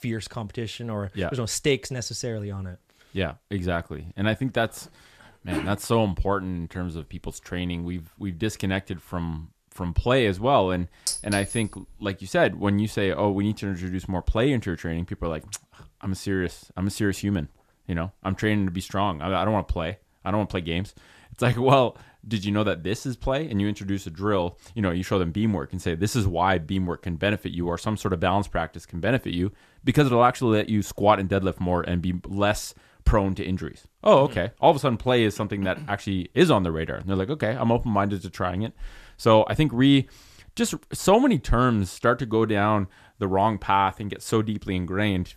competition or yeah. there's no stakes necessarily on it. Yeah, exactly. And I think that's man, that's so important in terms of people's training. We've we've disconnected from from play as well, and and I think like you said, when you say, "Oh, we need to introduce more play into your training," people are like, "I'm a serious I'm a serious human." you know i'm training to be strong i don't want to play i don't want to play games it's like well did you know that this is play and you introduce a drill you know you show them beamwork and say this is why beamwork can benefit you or some sort of balance practice can benefit you because it'll actually let you squat and deadlift more and be less prone to injuries oh okay mm-hmm. all of a sudden play is something that actually is on the radar And they're like okay i'm open-minded to trying it so i think we just so many terms start to go down the wrong path and get so deeply ingrained